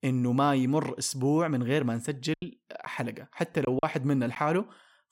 انه ما يمر اسبوع من غير ما نسجل حلقه حتى لو واحد منا لحاله